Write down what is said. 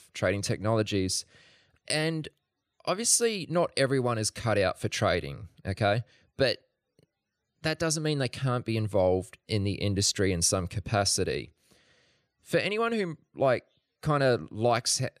Trading Technologies, and. Obviously not everyone is cut out for trading, okay? But that doesn't mean they can't be involved in the industry in some capacity. For anyone who like kind of likes